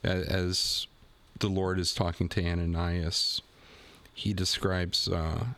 as the Lord is talking to Ananias, he describes uh,